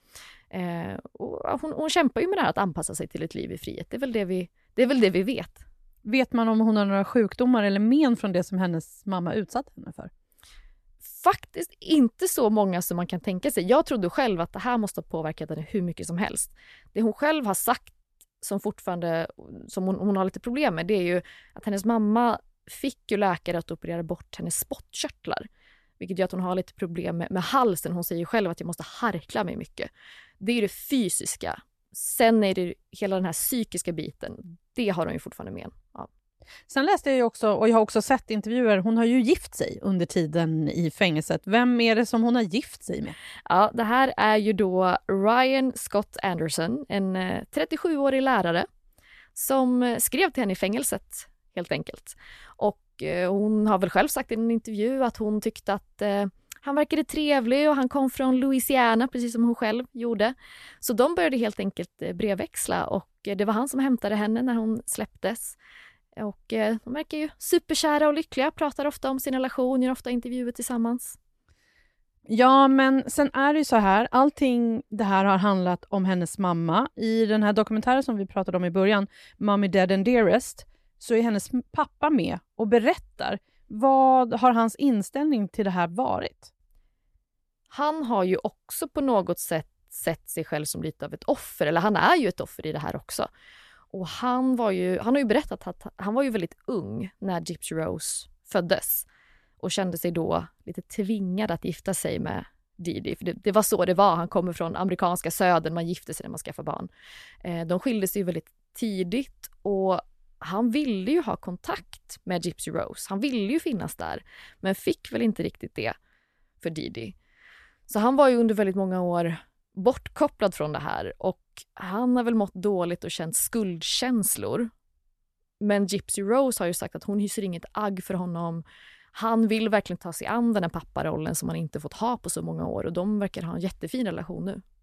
Eh, och hon, hon kämpar ju med det här att anpassa sig till ett liv i frihet, det är, det, vi, det är väl det vi vet. Vet man om hon har några sjukdomar eller men från det som hennes mamma utsatte henne för? Faktiskt inte så många som man kan tänka sig. Jag trodde själv att det här måste ha påverkat henne hur mycket som helst. Det hon själv har sagt som fortfarande som hon, hon har lite problem med det är ju att hennes mamma fick ju läkare att operera bort hennes spottkörtlar. Vilket gör att hon har lite problem med, med halsen. Hon säger själv att jag måste harkla mig mycket. Det är det fysiska. Sen är det hela den här psykiska biten. Det har hon ju fortfarande med. En. Sen läste jag ju också, och jag har också sett intervjuer, hon har ju gift sig under tiden i fängelset. Vem är det som hon har gift sig med? Ja, det här är ju då Ryan Scott Anderson, en 37-årig lärare som skrev till henne i fängelset, helt enkelt. Och hon har väl själv sagt i en intervju att hon tyckte att han verkade trevlig och han kom från Louisiana, precis som hon själv gjorde. Så de började helt enkelt brevväxla och det var han som hämtade henne när hon släpptes. Och de verkar superkära och lyckliga, pratar ofta om sin relation, gör ofta intervjuer tillsammans. Ja, men sen är det ju så här, allting det här har handlat om hennes mamma. I den här dokumentären som vi pratade om i början, Mommy Dead and Dearest, så är hennes pappa med och berättar. Vad har hans inställning till det här varit? Han har ju också på något sätt sett sig själv som lite av ett offer, eller han är ju ett offer i det här också. Och han, var ju, han har ju berättat att han var ju väldigt ung när Gypsy Rose föddes och kände sig då lite tvingad att gifta sig med Didi. För Det, det var så det var, han kommer från amerikanska södern, man gifter sig när man skaffar barn. Eh, de skilde ju väldigt tidigt och han ville ju ha kontakt med Gypsy Rose. Han ville ju finnas där, men fick väl inte riktigt det för Didi. Så han var ju under väldigt många år bortkopplad från det här och han har väl mått dåligt och känt skuldkänslor. Men Gypsy Rose har ju sagt att hon hyser inget agg för honom. Han vill verkligen ta sig an den där papparollen som han inte fått ha på så många år. Och De verkar ha en jättefin relation nu.